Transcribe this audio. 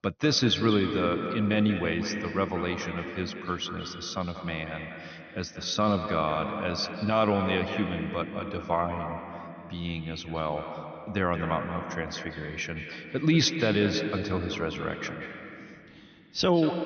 but this is really the in many ways the revelation of his person as the son of man as the son of god as not only a human but a divine being as well there on the mountain of transfiguration at least that is until his resurrection so